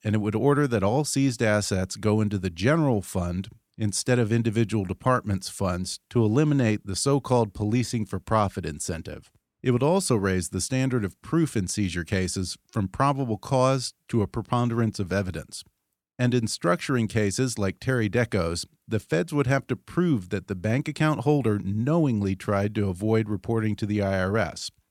and it would order that all seized assets go into the general fund instead of individual departments' funds to eliminate the so-called policing for profit incentive. It would also raise the standard of proof in seizure cases from probable cause to a preponderance of evidence and in structuring cases like terry deco's the feds would have to prove that the bank account holder knowingly tried to avoid reporting to the irs